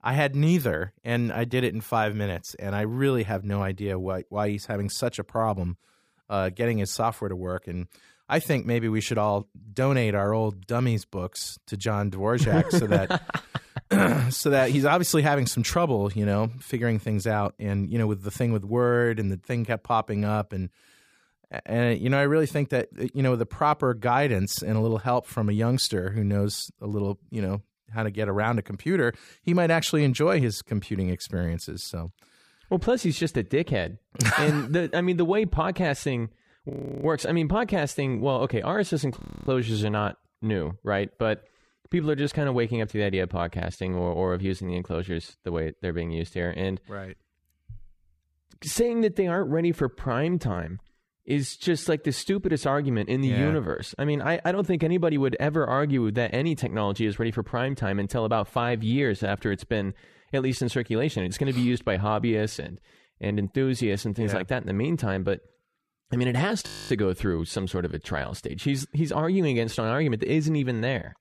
I had neither, and I did it in five minutes. And I really have no idea why, why he's having such a problem uh, getting his software to work. And I think maybe we should all donate our old dummies books to John Dvorak so that – so that he's obviously having some trouble, you know, figuring things out, and you know, with the thing with Word, and the thing kept popping up, and and you know, I really think that you know, with the proper guidance and a little help from a youngster who knows a little, you know, how to get around a computer, he might actually enjoy his computing experiences. So, well, plus he's just a dickhead, and the, I mean, the way podcasting works, I mean, podcasting, well, okay, RSS enclosures are not new, right, but people are just kind of waking up to the idea of podcasting or, or of using the enclosures the way they're being used here and right. saying that they aren't ready for prime time is just like the stupidest argument in the yeah. universe i mean I, I don't think anybody would ever argue that any technology is ready for prime time until about five years after it's been at least in circulation it's going to be used by hobbyists and and enthusiasts and things yeah. like that in the meantime but i mean it has to go through some sort of a trial stage he's he's arguing against an argument that isn't even there